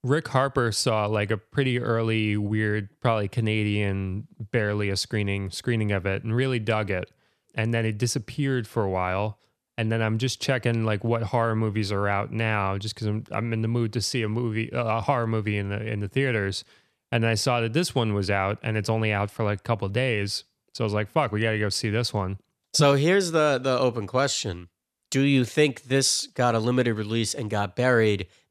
Rick Harper saw like a pretty early, weird, probably Canadian, barely a screening screening of it, and really dug it. And then it disappeared for a while. And then I'm just checking like what horror movies are out now, just because I'm I'm in the mood to see a movie, uh, a horror movie in the in the theaters. And I saw that this one was out and it's only out for like a couple of days. So I was like, fuck, we gotta go see this one. So here's the the open question. Do you think this got a limited release and got buried